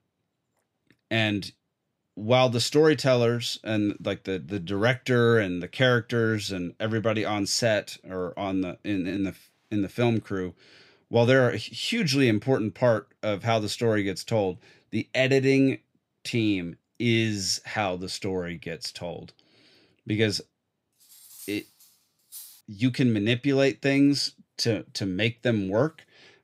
And while the storytellers and like the the director and the characters and everybody on set or on the in in the in the film crew, while they're a hugely important part of how the story gets told, the editing team is how the story gets told, because it you can manipulate things to to make them work.